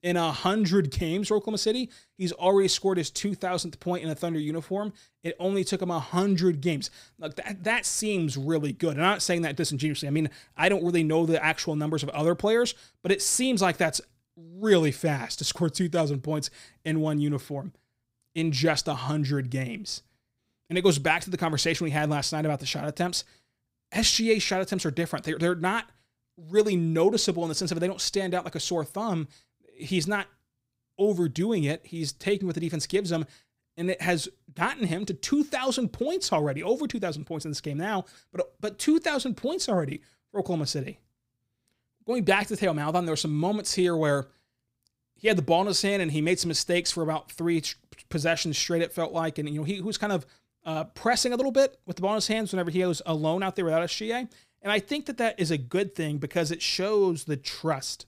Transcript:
in hundred games. For Oklahoma City. He's already scored his two thousandth point in a Thunder uniform. It only took him hundred games. Look, that that seems really good. I'm not saying that disingenuously. I mean, I don't really know the actual numbers of other players, but it seems like that's. Really fast to score 2,000 points in one uniform in just 100 games. And it goes back to the conversation we had last night about the shot attempts. SGA shot attempts are different. They're not really noticeable in the sense that they don't stand out like a sore thumb. He's not overdoing it. He's taking what the defense gives him, and it has gotten him to 2,000 points already, over 2,000 points in this game now, but 2,000 points already for Oklahoma City going back to the tail mouth on there were some moments here where he had the ball in his hand and he made some mistakes for about three possessions straight it felt like and you know he was kind of uh, pressing a little bit with the ball in his hands whenever he was alone out there without a sha and i think that that is a good thing because it shows the trust